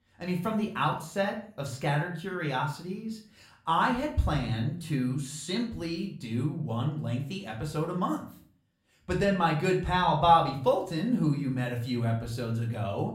I mean, from the outset of Scattered Curiosities, I had planned to simply do one lengthy episode a month. But then my good pal Bobby Fulton, who you met a few episodes ago,